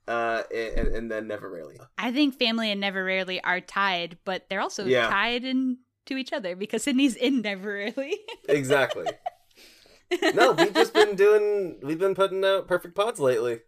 and, and then never rarely i think family and never rarely are tied but they're also yeah. tied in to each other because Sydney's in never really. exactly. No, we've just been doing we've been putting out perfect pods lately.